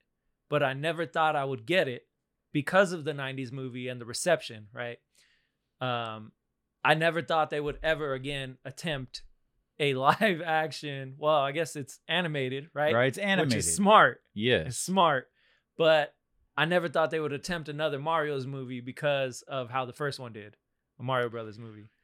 but I never thought I would get it because of the 90s movie and the reception, right? Um, I never thought they would ever again attempt a live action. Well, I guess it's animated, right? Right, it's animated. Which is smart. Yeah. Smart. But I never thought they would attempt another Mario's movie because of how the first one did. A mario brothers